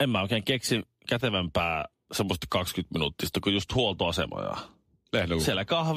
en, mä oikein keksi kätevämpää semmoista 20 minuuttista kuin just huoltoasemoja. Lehdyn. Siellä